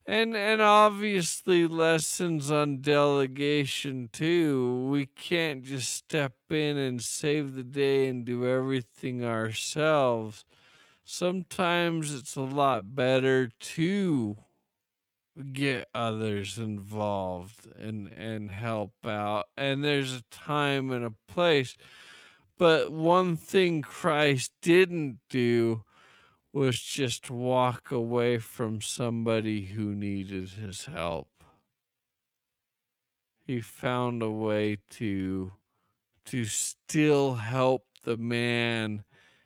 And, and obviously, lessons on delegation too. We can't just step in and save the day and do everything ourselves. Sometimes it's a lot better to get others involved and, and help out. And there's a time and a place. But one thing Christ didn't do was just walk away from somebody who needed his help. He found a way to, to still help the man,